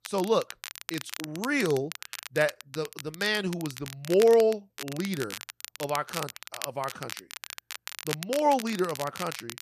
So look, it's real that the, the man who was the moral leader of our country, of our country, the moral leader of our country,